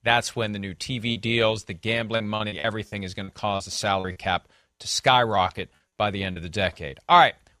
that's when the new TV deals, the gambling money, everything is going to cause the salary cap to skyrocket by the end of the decade. All right.